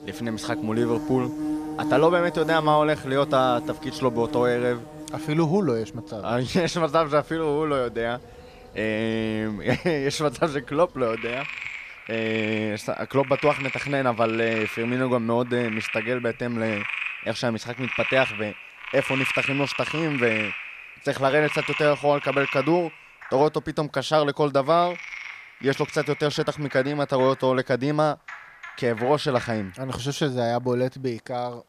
לפני משחק מול ליברפול, אתה לא באמת יודע מה הולך להיות התפקיד שלו באותו ערב. אפילו הוא לא, יש מצב. יש מצב שאפילו הוא לא יודע. יש מצב שקלופ לא יודע. הקלופ בטוח מתכנן, אבל פרמינגו גם מאוד משתגל בהתאם לאיך שהמשחק מתפתח ואיפה נפתחים לו שטחים וצריך לרדת קצת יותר אחורה לקבל כדור. אתה רואה אותו פתאום קשר לכל דבר, יש לו קצת יותר שטח מקדימה, אתה רואה אותו לקדימה. כאב ראש של החיים. אני חושב שזה היה בולט בעיקר